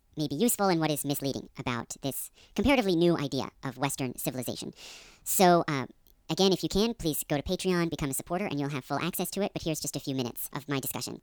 maybe useful and what is misleading about this comparatively new idea of Western civilization. So, uh, again, if you can, please go to Patreon, become a supporter, and you'll have full access to it. But here's just a few minutes of my discussion.